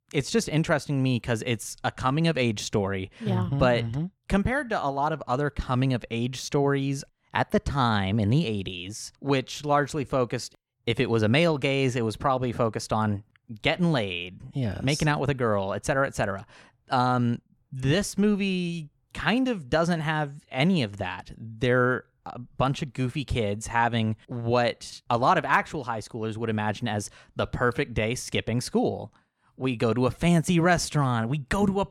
It's just interesting to me because it's a coming of age story, yeah. mm-hmm, but mm-hmm. compared to a lot of other coming of age stories. At the time in the '80s, which largely focused—if it was a male gaze, it was probably focused on getting laid, yes. making out with a girl, etc., cetera, et cetera. Um, This movie kind of doesn't have any of that. They're a bunch of goofy kids having what a lot of actual high schoolers would imagine as the perfect day: skipping school, we go to a fancy restaurant, we go to a